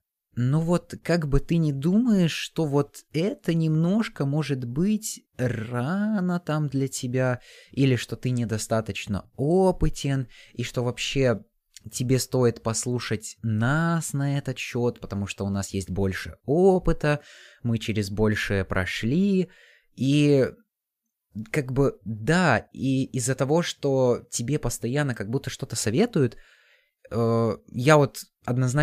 Ну вот, как бы ты не думаешь, что вот это немножко может быть рано там для тебя, или что ты недостаточно опытен, и что вообще тебе стоит послушать нас на этот счет, потому что у нас есть больше опыта, мы через большее прошли, и как бы да, и из-за того, что тебе постоянно как будто что-то советуют, я вот